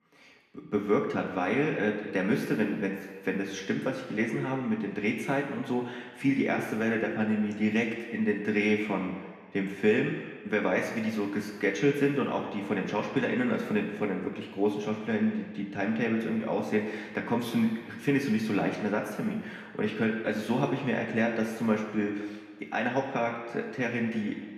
bewirkt hat, weil äh, der müsste, wenn wenn das stimmt, was ich gelesen habe, mit den Drehzeiten und so, fiel die erste Welle der Pandemie direkt in den Dreh von dem Film. Und wer weiß, wie die so gescheduled sind und auch die von den SchauspielerInnen, also von den von den wirklich großen SchauspielerInnen, die die Timetables irgendwie aussehen, da kommst du, nicht, findest du nicht so leicht einen Ersatztermin. Und ich könnte, also so habe ich mir erklärt, dass zum Beispiel die eine Hauptcharakterin, die